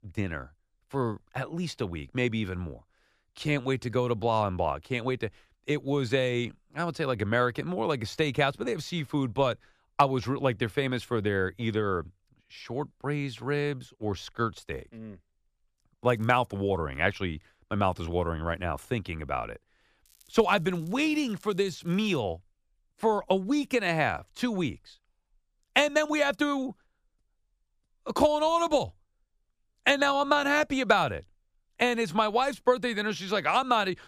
dinner for at least a week maybe even more can't wait to go to blah and blah can't wait to it was a i would say like american more like a steakhouse but they have seafood but i was like they're famous for their either Short braised ribs or skirt steak. Mm. Like mouth watering. Actually, my mouth is watering right now thinking about it. So I've been waiting for this meal for a week and a half, two weeks. And then we have to call an audible. And now I'm not happy about it. And it's my wife's birthday dinner. She's like, I'm not,